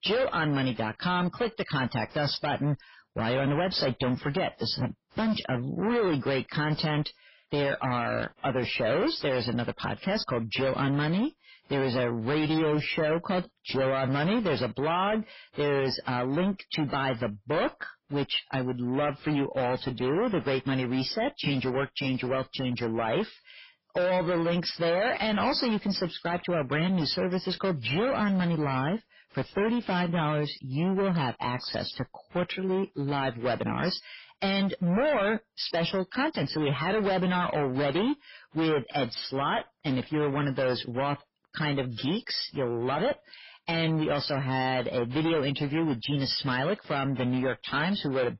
JillOnMoney.com, click the contact us button. While you're on the website, don't forget, this is a bunch of really great content. There are other shows. There's another podcast called Jill on Money. There is a radio show called Jill on Money. There's a blog. There's a link to buy the book, which I would love for you all to do The Great Money Reset Change Your Work, Change Your Wealth, Change Your Life. All the links there. And also you can subscribe to our brand new service. It's called Jill on Money Live. For $35, you will have access to quarterly live webinars and more special content. So we had a webinar already with Ed Slot. And if you're one of those Roth kind of geeks, you'll love it. And we also had a video interview with Gina Smilek from the New York Times, who wrote a